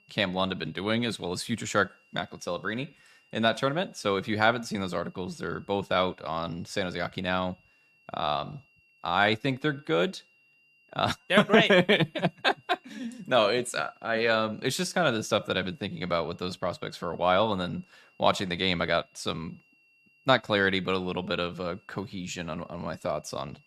cam lund have been doing as well as future shark michael Celebrini, in that tournament so if you haven't seen those articles they're both out on san jose Hockey now um, i think they're good uh, they're great no, it's I. um It's just kind of the stuff that I've been thinking about with those prospects for a while, and then watching the game, I got some not clarity, but a little bit of uh, cohesion on, on my thoughts on